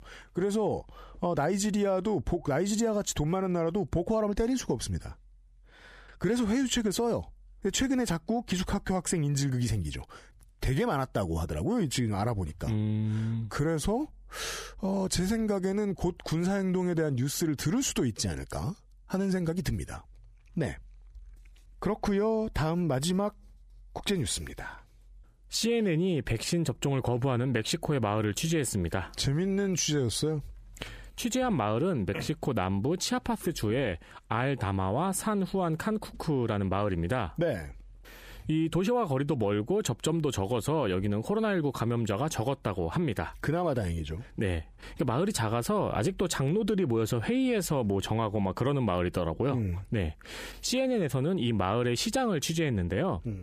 그래서, 어, 나이지리아도 보 나이지리아 같이 돈 많은 나라도 보코하람을 때릴 수가 없습니다. 그래서 회유책을 써요. 최근에 자꾸 기숙학교 학생 인질극이 생기죠. 되게 많았다고 하더라고요, 이금 알아보니까. 음... 그래서, 어, 제 생각에는 곧 군사행동에 대한 뉴스를 들을 수도 있지 않을까 하는 생각이 듭니다. 네. 그렇고요 다음 마지막 국제뉴스입니다. CNN이 백신 접종을 거부하는 멕시코의 마을을 취재했습니다. 재밌는 취재였어요. 취재한 마을은 멕시코 남부 치아파스 주에 알다마와 산후안 칸쿠쿠라는 마을입니다. 네. 이 도시와 거리도 멀고 접점도 적어서 여기는 코로나19 감염자가 적었다고 합니다. 그나마 다행이죠. 네. 마을이 작아서 아직도 장로들이 모여서 회의에서 뭐 정하고 막 그러는 마을이더라고요. 음. 네. CNN에서는 이 마을의 시장을 취재했는데요.